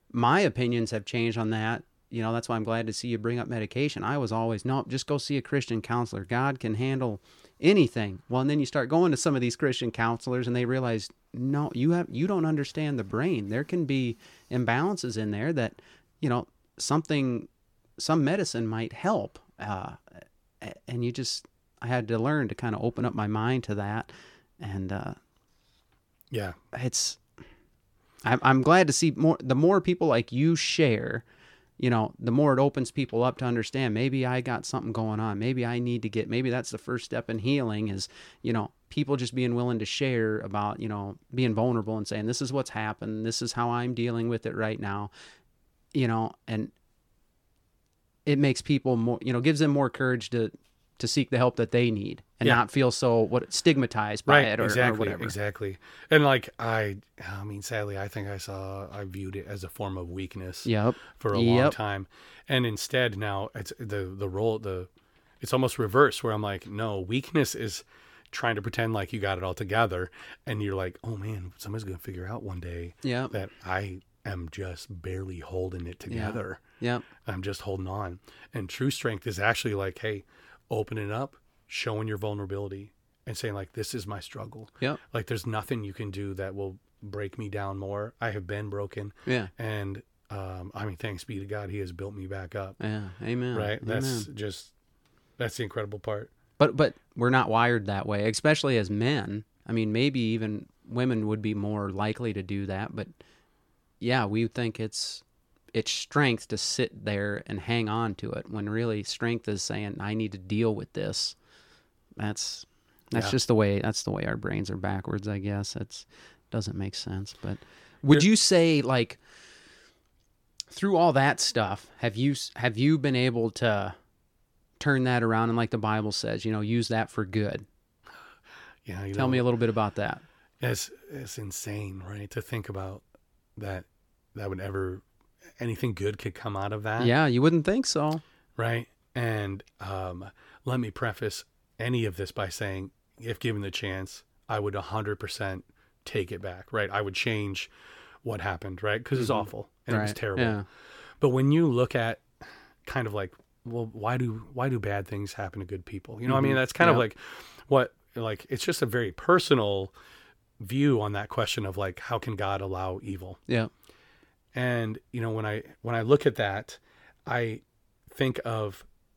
my opinions have changed on that you know that's why i'm glad to see you bring up medication i was always no, just go see a christian counselor god can handle anything well and then you start going to some of these christian counselors and they realize no you have you don't understand the brain there can be imbalances in there that you know something some medicine might help. Uh, and you just, I had to learn to kind of open up my mind to that. And uh, yeah, it's, I'm glad to see more, the more people like you share, you know, the more it opens people up to understand maybe I got something going on. Maybe I need to get, maybe that's the first step in healing is, you know, people just being willing to share about, you know, being vulnerable and saying, this is what's happened. This is how I'm dealing with it right now, you know, and, it makes people more, you know, gives them more courage to, to seek the help that they need and yeah. not feel so what stigmatized by right. it or, exactly. or whatever. Exactly. Exactly. And like I, I mean, sadly, I think I saw, I viewed it as a form of weakness. Yep. For a yep. long time, and instead now it's the the role the, it's almost reverse where I'm like, no, weakness is, trying to pretend like you got it all together and you're like, oh man, somebody's gonna figure out one day yep. that I am just barely holding it together. Yep. Yeah, I'm just holding on, and true strength is actually like, hey, opening up, showing your vulnerability, and saying like, this is my struggle. Yeah, like there's nothing you can do that will break me down more. I have been broken. Yeah, and um, I mean, thanks be to God, He has built me back up. Yeah, Amen. Right, Amen. that's just that's the incredible part. But but we're not wired that way, especially as men. I mean, maybe even women would be more likely to do that, but yeah, we think it's. Its strength to sit there and hang on to it when really strength is saying I need to deal with this. That's that's yeah. just the way that's the way our brains are backwards. I guess it doesn't make sense. But would you say like through all that stuff have you have you been able to turn that around and like the Bible says you know use that for good? Yeah. You Tell know, me a little bit about that. It's it's insane, right? To think about that that would ever. Anything good could come out of that. Yeah, you wouldn't think so, right? And um, let me preface any of this by saying, if given the chance, I would hundred percent take it back, right? I would change what happened, right? Because mm-hmm. it's awful and right. it was terrible. Yeah. But when you look at kind of like, well, why do why do bad things happen to good people? You know, mm-hmm. what I mean, that's kind yeah. of like what like it's just a very personal view on that question of like, how can God allow evil? Yeah and you know when i when i look at that i think of